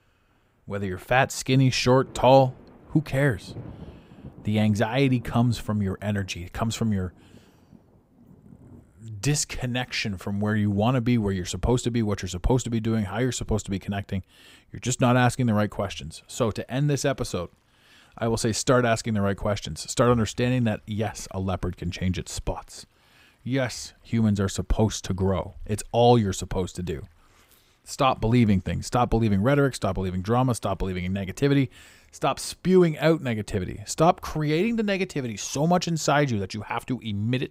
Whether you're fat, skinny, short, tall, who cares? The anxiety comes from your energy, it comes from your. Disconnection from where you want to be, where you're supposed to be, what you're supposed to be doing, how you're supposed to be connecting. You're just not asking the right questions. So, to end this episode, I will say start asking the right questions. Start understanding that, yes, a leopard can change its spots. Yes, humans are supposed to grow. It's all you're supposed to do. Stop believing things. Stop believing rhetoric. Stop believing drama. Stop believing in negativity. Stop spewing out negativity. Stop creating the negativity so much inside you that you have to emit